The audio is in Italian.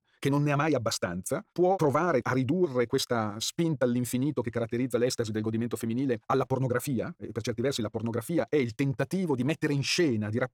che non ne ha mai abbastanza può provare a ridurre questa spinta all'infinito che caratterizza l'estasi del godimento femminile alla pornografia, e per certi versi la pornografia è il tentativo di mettere in scena, di